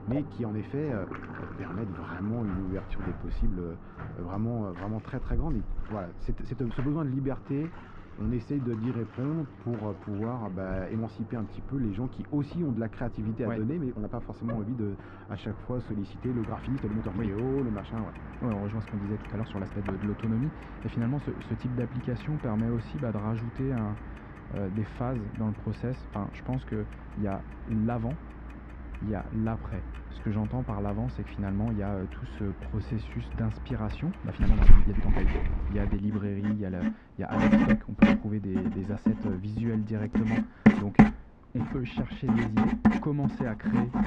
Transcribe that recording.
mais qui, en effet, euh, euh, permettent vraiment une ouverture des possibles euh, vraiment, euh, vraiment très très grande. Et voilà, c'est, c'est, euh, ce besoin de liberté, on essaye de, d'y répondre pour euh, pouvoir bah, émanciper un petit peu les gens qui aussi ont de la créativité ouais. à donner, mais on n'a pas forcément envie de, à chaque fois, solliciter le graphiste, le monteur vidéo, oui. le machin. Voilà. Ouais, on rejoint ce qu'on disait tout à l'heure sur l'aspect de, le, de l'autonomie. Et finalement, ce, ce type d'application permet aussi bah, de rajouter un, euh, des phases dans le process. Enfin, je pense qu'il y a l'avant, il y a l'après. Ce que j'entends par l'avant, c'est que finalement, il y a tout ce processus d'inspiration. Bah, finalement, dans Adobe, il y a du template, il y a des librairies, il y a, le, il y a Adobe Stock, on peut retrouver des, des assets visuels directement. Donc, on peut chercher des idées commencer à créer